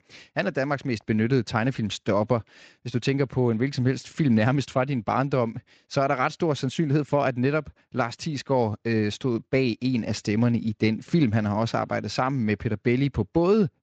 Han er Danmarks mest benyttede tegnefilmsdopper. Hvis du tænker på en hvilken som helst film nærmest fra din barndom, så er der ret stor sandsynlighed for, at netop Lars Thiesgaard øh, stod bag en af stemmerne i den film. Han har også arbejdet sammen med Peter Belli på både